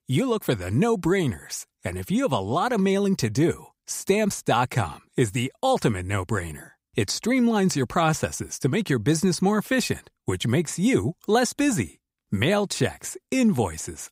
you look for the no brainers. And if you have a lot of mailing to do, Stamps.com is the ultimate no brainer. It streamlines your processes to make your business more efficient, which makes you less busy. Mail checks, invoices,